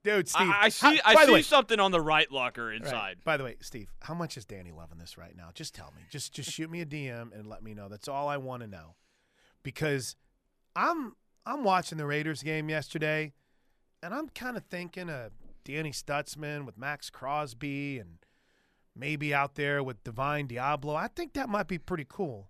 Dude, steve, I, I see, how, I by see the way, something on the right locker inside right. by the way steve how much is danny loving this right now just tell me just just shoot me a dm and let me know that's all i want to know because i'm i'm watching the raiders game yesterday and i'm kind of thinking of uh, danny Stutzman with max crosby and maybe out there with divine diablo i think that might be pretty cool